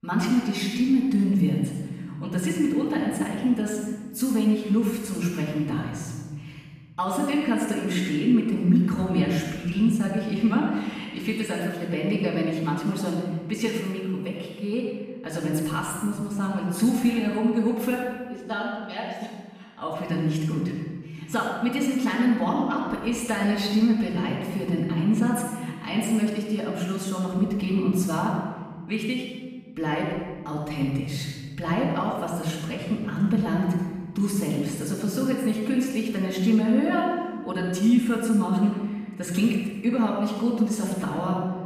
manchmal die Stimme dünn wird. Und das ist mitunter ein Zeichen, dass zu wenig Luft zum Sprechen da ist. Außerdem kannst du im Stehen mit dem Mikro mehr spielen, sage ich immer. Ich finde es einfach lebendiger, wenn ich manchmal so ein bisschen vom Mikro weggehe. Also wenn es passt, muss man sagen, weil zu viel herumgehupfe, ist dann, du merkst, auch wieder nicht gut. So, mit diesem kleinen Warm-up ist deine Stimme bereit für den Einsatz. Eins möchte ich dir am Schluss schon noch mitgeben, und zwar wichtig, bleib authentisch. Bleib auch, was das Sprechen anbelangt. Du selbst. Also versuch jetzt nicht künstlich deine Stimme höher oder tiefer zu machen. Das klingt überhaupt nicht gut und ist auf Dauer